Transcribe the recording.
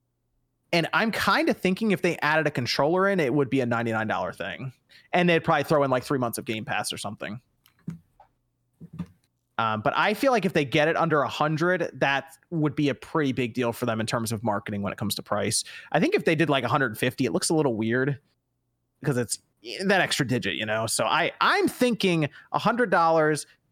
And I'm kind of thinking if they added a controller in it would be a $99 thing and they'd probably throw in like 3 months of Game Pass or something. Um, but i feel like if they get it under 100 that would be a pretty big deal for them in terms of marketing when it comes to price i think if they did like 150 it looks a little weird cuz it's that extra digit you know so i i'm thinking 100 dollars